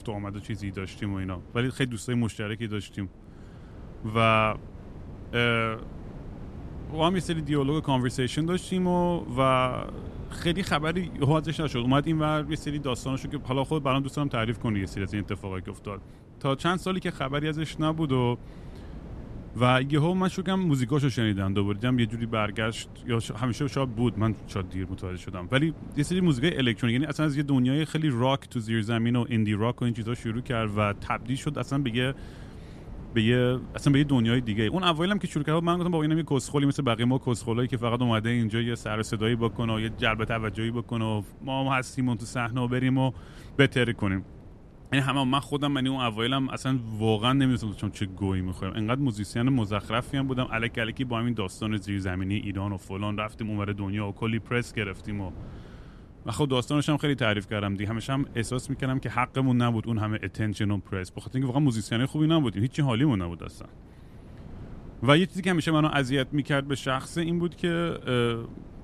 و آمد و چیزی داشتیم و اینا ولی خیلی دوستای مشترکی داشتیم و با هم یه سری دیالوگ و کانورسیشن داشتیم و و خیلی خبری ازش نشد اومد این یه سری داستاناشو که حالا خود برام دوستام تعریف کنی یه سری از این اتفاقا تا چند سالی که خبری ازش نبود و و یهو من شو کم موزیکاشو شنیدم دوباره یه جوری برگشت یا شا همیشه شاد بود من شاد دیر متولد شدم ولی یه سری موزیک الکترونیک یعنی اصلا از یه دنیای خیلی راک تو زیر زمین و اندی راک و این چیزا شروع کرد و تبدیل شد اصلا به یه به یه اصلا به یه دنیای دیگه اون اوایلم که شروع کرد من گفتم با اینم یه کسخلی مثل بقیه ما کسخلایی که فقط اومده اینجا یه سر صدایی بکنه یه جلب توجهی بکنه ما هستیم و تو صحنه بریم و بتره کنیم یعنی همه من خودم من اون اوایلم اصلا واقعا نمیدونستم چون چه گویی میخوام انقدر موزیسین مزخرفی هم بودم علک الکی با همین داستان زیرزمینی زمینی ایران و فلان رفتیم اونور دنیا و کلی پرس گرفتیم و و خود داستانش هم خیلی تعریف کردم دی همیشه هم احساس میکردم که حقمون نبود اون همه اتنشن و پرس بخاطر که واقعا موزیسین خوبی نبودیم هیچی حالیمون نبود اصلا و یه چیزی که همیشه منو اذیت میکرد به شخص این بود که